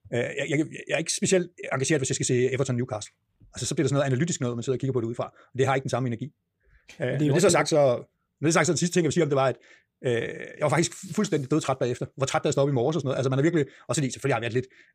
Jeg, jeg, jeg, er ikke specielt engageret, hvis jeg skal se Everton Newcastle. Altså, så bliver der sådan noget analytisk noget, man sidder og kigger på det udefra. Og det har ikke den samme energi. Men det er jo, det så sagt, det. så... Når det er sagt, så den sidste ting, jeg vil sige om det var, at øh, jeg var faktisk fuldstændig død træt bagefter. Hvor træt, der er op i morges og sådan noget. Altså, man er virkelig... Og selvfølgelig har jeg været lidt,